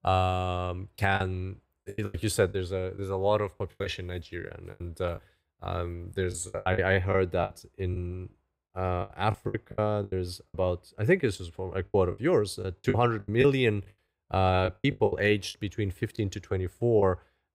um, can like you said there's a there's a lot of population in Nigeria and uh, um, there's I, I heard that in uh, Africa there's about I think this is for a quote of yours uh, 200 million uh, people aged between 15 to 24